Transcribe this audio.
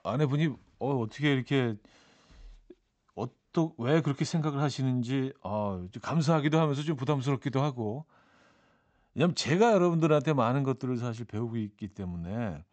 아내분이 어, 어떻게 이렇게 어왜 그렇게 생각을 하시는지 아, 감사하기도 하면서 좀 부담스럽기도 하고. 왜 냐면 제가 여러분들한테 많은 것들을 사실 배우고 있기 때문에